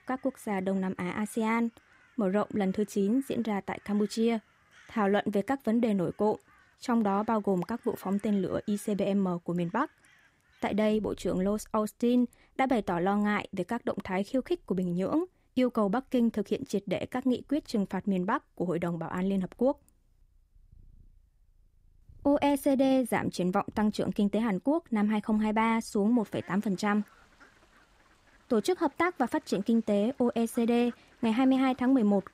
các quốc gia Đông Nam Á ASEAN mở rộng lần thứ 9 diễn ra tại Campuchia, thảo luận về các vấn đề nổi cộng, trong đó bao gồm các vụ phóng tên lửa ICBM của miền Bắc. Tại đây, Bộ trưởng Los Austin đã bày tỏ lo ngại về các động thái khiêu khích của Bình Nhưỡng, yêu cầu Bắc Kinh thực hiện triệt để các nghị quyết trừng phạt miền Bắc của Hội đồng Bảo an Liên Hợp Quốc. OECD giảm triển vọng tăng trưởng kinh tế Hàn Quốc năm 2023 xuống 1,8%. Tổ chức hợp tác và phát triển kinh tế OECD ngày 22 tháng 11